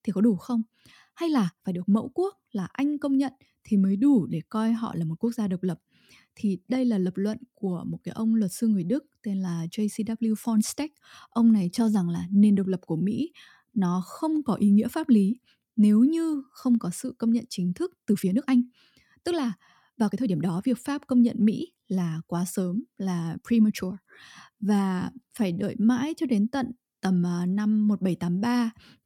thì có đủ không? Hay là phải được mẫu quốc là Anh công nhận thì mới đủ để coi họ là một quốc gia độc lập? thì đây là lập luận của một cái ông luật sư người Đức tên là JCW von Steck, ông này cho rằng là nền độc lập của Mỹ nó không có ý nghĩa pháp lý nếu như không có sự công nhận chính thức từ phía nước Anh. Tức là vào cái thời điểm đó việc Pháp công nhận Mỹ là quá sớm, là premature và phải đợi mãi cho đến tận tầm năm 1783